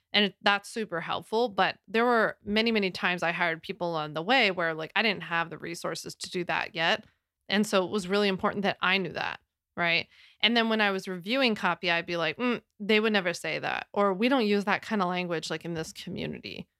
And that's super helpful. But there were many, many times I hired people on the way where like I didn't have the resources to do that yet. And so it was really important that I knew that. Right. And then when I was reviewing copy, I'd be like, "Mm, they would never say that, or we don't use that kind of language like in this community,